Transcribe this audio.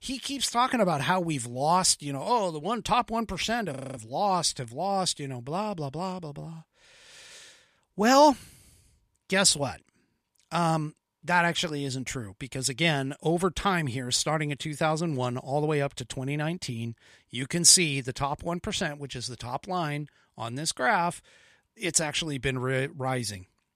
He keeps talking about how we've lost, you know. Oh, the one top one percent have lost, have lost, you know. Blah blah blah blah blah. Well, guess what? Um, that actually isn't true because, again, over time here, starting in two thousand one, all the way up to twenty nineteen, you can see the top one percent, which is the top line on this graph, it's actually been rising.